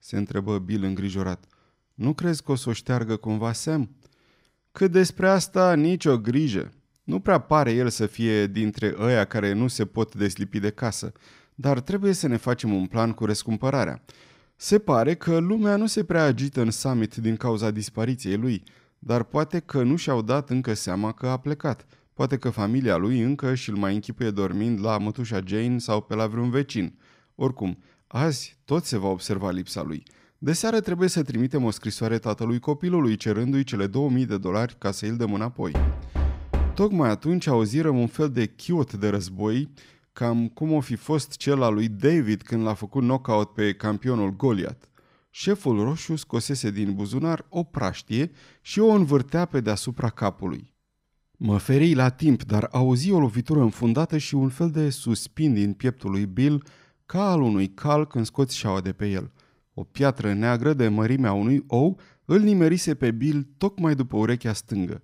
se întrebă Bill îngrijorat. Nu crezi că o să o șteargă cumva sem? Cât despre asta, nicio grijă, nu prea pare el să fie dintre ăia care nu se pot deslipi de casă, dar trebuie să ne facem un plan cu rescumpărarea. Se pare că lumea nu se prea agită în summit din cauza dispariției lui, dar poate că nu și-au dat încă seama că a plecat. Poate că familia lui încă și-l mai închipuie dormind la mătușa Jane sau pe la vreun vecin. Oricum, azi tot se va observa lipsa lui. De seară trebuie să trimitem o scrisoare tatălui copilului cerându-i cele 2000 de dolari ca să îl dăm înapoi. Tocmai atunci auzirăm un fel de chiot de război, cam cum o fi fost cel al lui David când l-a făcut knockout pe campionul Goliat. Șeful roșu scosese din buzunar o praștie și o învârtea pe deasupra capului. Mă ferii la timp, dar auzi o lovitură înfundată și un fel de suspin din pieptul lui Bill ca al unui cal când scoți șaua de pe el. O piatră neagră de mărimea unui ou îl nimerise pe Bill tocmai după urechea stângă.